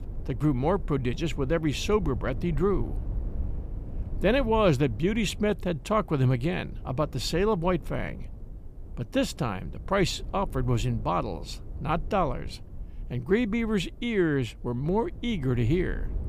that grew more prodigious with every sober breath he drew. Then it was that Beauty Smith had talked with him again about the sale of White Fang, but this time the price offered was in bottles, not dollars, and Gray Beaver's ears were more eager to hear.